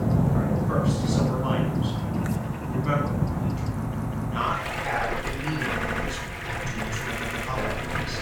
All right, first, some reminders. Remember, we do not have a meeting this week due to the holidays.